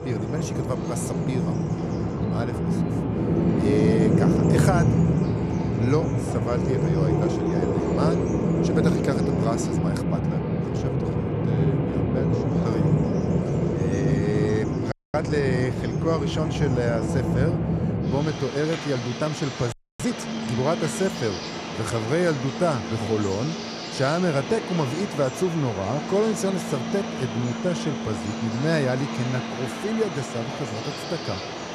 נדמה לי שהיא כתבה פרס ספירה, עם א' בסוף. Mm-hmm. Uh, ככה, אחד, לא סבלתי את היואייתה של יעל נאמן, שבטח ייקח את הפרס, אז מה אכפת לה? היא חושבת אחרת uh, מהרבה אנשים אחרים. Uh, פרט לחלקו הראשון של הספר, בו מתוארת ילדותם של פזית. גיבורת הספר וחברי ילדותה בחולון, שהיה מרתק ומבעית ועצוב נורא, כל הניסיון לשרטט את דמותה של פזית נדמה היה לי כנקרופיליה גסה וחזרת הצדקה